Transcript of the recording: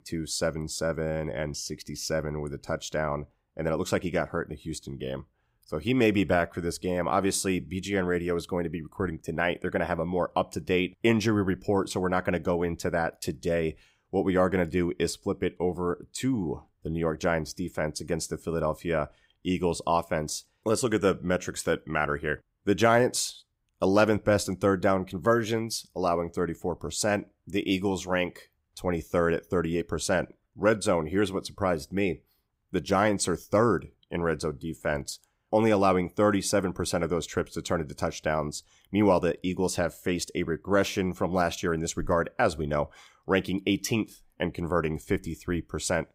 two, two, seven, seven, and sixty-seven with a touchdown. And then it looks like he got hurt in the Houston game. So, he may be back for this game. Obviously, BGN Radio is going to be recording tonight. They're going to have a more up to date injury report. So, we're not going to go into that today. What we are going to do is flip it over to the New York Giants defense against the Philadelphia Eagles offense. Let's look at the metrics that matter here. The Giants, 11th best in third down conversions, allowing 34%. The Eagles rank 23rd at 38%. Red zone, here's what surprised me the Giants are third in red zone defense. Only allowing 37% of those trips to turn into touchdowns. Meanwhile, the Eagles have faced a regression from last year in this regard, as we know, ranking 18th and converting